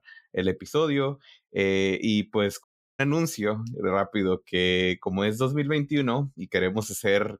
el episodio. Eh, y pues, con anuncio rápido, que como es 2021 y queremos hacer